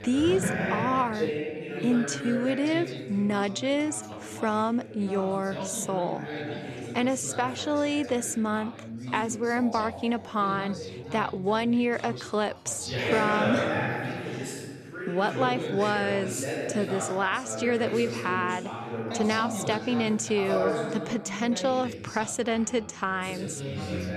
These are Intuitive nudges from your soul. And especially this month, as we're embarking upon that one year eclipse from what life was to this last year that we've had to now stepping into the potential of precedented times,